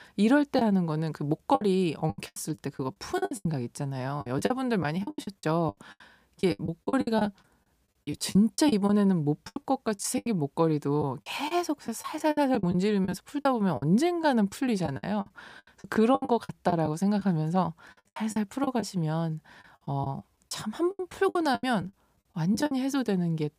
이럴 때 하는 거는 그 목걸이 엉켰을 때 그거 푸는 생각 있잖아요. 여자분들 많이 해보셨죠? 이게 목걸이가, 진짜 이번에는 못풀것 같이 생긴 목걸이도 계속 살살살살 문지르면서 풀다 보면 언젠가는 풀리잖아요. 그래서 그런 것 같다라고 생각하면서 살살 풀어가시면, 어, 참, 한번 풀고 나면 완전히 해소되는